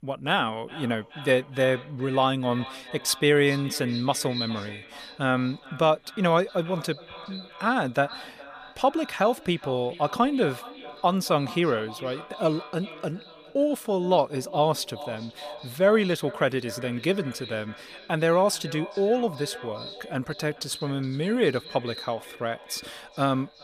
What now, you know, they're, they're relying on experience and muscle memory. Um, but, you know, I, I want to add that public health people are kind of unsung heroes, right? A, an, an awful lot is asked of them. Very little credit is then given to them. And they're asked to do all of this work and protect us from a myriad of public health threats um,